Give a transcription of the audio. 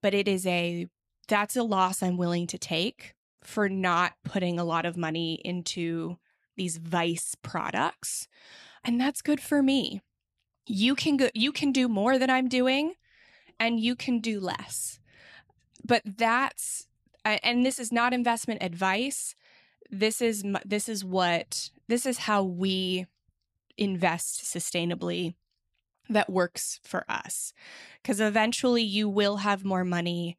but it is a that's a loss I'm willing to take for not putting a lot of money into these vice products and that's good for me. You can go you can do more than I'm doing and you can do less. But that's and this is not investment advice. This is this is what this is how we invest sustainably that works for us. Because eventually you will have more money